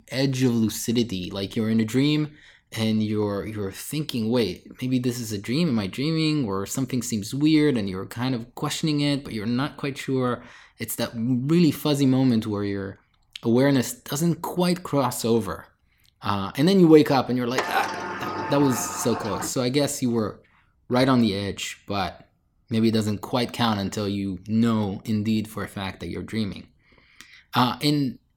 edge of lucidity, like you're in a dream, and you're you're thinking, wait, maybe this is a dream. Am I dreaming? Or something seems weird, and you're kind of questioning it, but you're not quite sure. It's that really fuzzy moment where your awareness doesn't quite cross over, uh, and then you wake up and you're like, ah, that that was so close. So I guess you were right on the edge, but. Maybe it doesn't quite count until you know, indeed, for a fact that you're dreaming. Uh, and